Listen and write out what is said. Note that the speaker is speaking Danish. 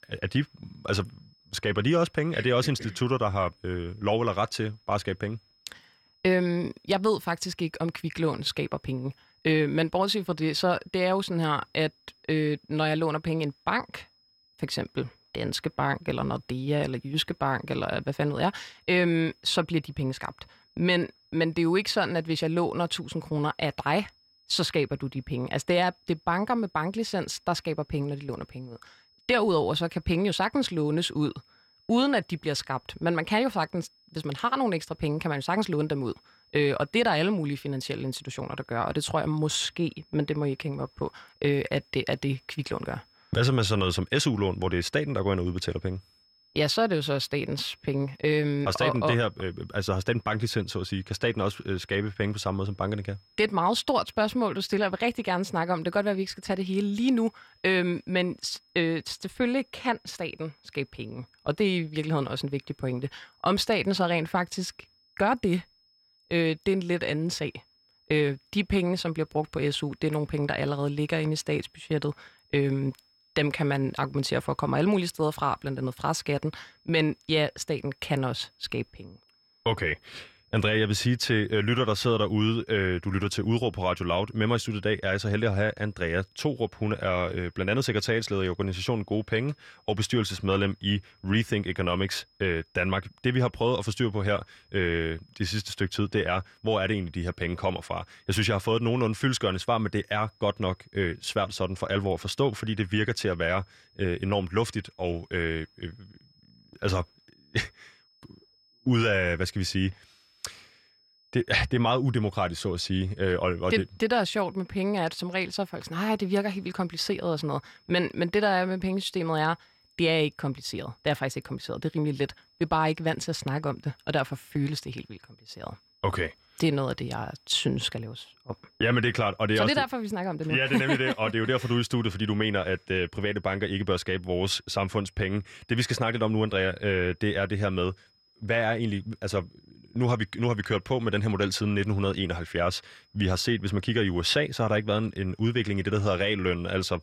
er de, altså Skaber de også penge? Er det også institutter, der har øh, lov eller ret til bare at skabe penge? Øhm, jeg ved faktisk ikke, om kviklån skaber penge men bortset fra det så det er jo sådan her at øh, når jeg låner penge i en bank for eksempel Danske Bank eller Nordea eller Jyske Bank eller hvad fanden det er øh, så bliver de penge skabt. Men, men det er jo ikke sådan at hvis jeg låner 1000 kroner af dig så skaber du de penge. Altså det er det banker med banklicens der skaber penge når de låner penge ud. Derudover så kan penge jo sagtens lånes ud uden at de bliver skabt. Men man kan jo faktisk hvis man har nogle ekstra penge kan man jo sagtens låne dem ud. Øh, og det der er der alle mulige finansielle institutioner, der gør, og det tror jeg måske, men det må I ikke hænge op på, øh, at det er det, kviklån gør. Hvad så med sådan noget som SU-lån, hvor det er staten, der går ind og udbetaler penge? Ja, så er det jo så statens penge. Øh, har staten og, og det her øh, altså har staten banklicens, så at sige? Kan staten også øh, skabe penge på samme måde, som bankerne kan? Det er et meget stort spørgsmål, du stiller. Jeg vil rigtig gerne snakke om det. Det kan godt være, at vi ikke skal tage det hele lige nu. Øh, men øh, selvfølgelig kan staten skabe penge, og det er i virkeligheden også en vigtig pointe. Om staten så rent faktisk gør det... Det er en lidt anden sag. De penge, som bliver brugt på SU, det er nogle penge, der allerede ligger inde i statsbudgettet. Dem kan man argumentere for at komme alle mulige steder fra, blandt andet fra skatten, men ja, staten kan også skabe penge. Okay. Andrea, jeg vil sige til øh, lytter, der sidder derude, øh, du lytter til Udråd på Radio Loud, med mig i studiet i dag er jeg så heldig at have Andrea Torup. Hun er øh, blandt andet sekretariatsleder i organisationen Gode Penge og bestyrelsesmedlem i Rethink Economics øh, Danmark. Det vi har prøvet at få styr på her øh, de sidste stykke tid, det er, hvor er det egentlig, de her penge kommer fra? Jeg synes, jeg har fået nogle nogenlunde fyldskørende svar, men det er godt nok øh, svært sådan for alvor at forstå, fordi det virker til at være øh, enormt luftigt og øh, øh, altså, øh, ud af, hvad skal vi sige... Det, det, er meget udemokratisk, så at sige. Øh, og, og det, det... det, der er sjovt med penge, er, at som regel så er folk sådan, nej, det virker helt vildt kompliceret og sådan noget. Men, men, det, der er med pengesystemet, er, det er ikke kompliceret. Det er faktisk ikke kompliceret. Det er rimelig let. Vi er bare ikke vant til at snakke om det, og derfor føles det helt vildt kompliceret. Okay. Det er noget af det, jeg synes skal laves op. Ja, men det er klart. Og det er så også... det er derfor, vi snakker om det nu. Ja, det er nemlig det. Og det er jo derfor, du er i studiet, fordi du mener, at øh, private banker ikke bør skabe vores samfundspenge. Det, vi skal snakke lidt om nu, Andrea, øh, det er det her med, hvad er egentlig... Altså, nu, har vi, nu har vi kørt på med den her model siden 1971. Vi har set, hvis man kigger i USA, så har der ikke været en, en udvikling i det, der hedder realløn, altså